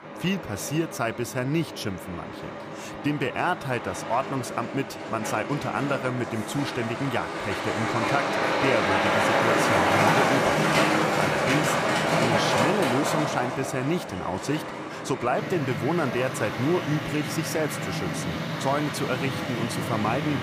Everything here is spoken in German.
Viel passiert sei bisher nicht, schimpfen manche. Dem BR teilt das Ordnungsamt mit, man sei unter anderem mit dem zuständigen Jagdpächter in Kontakt, der würde die Situation genau beobachten. Allerdings eine schnelle Lösung scheint bisher nicht in Aussicht, so bleibt den Bewohnern derzeit nur übrig, sich selbst zu schützen, Zäune zu errichten und zu vermeiden,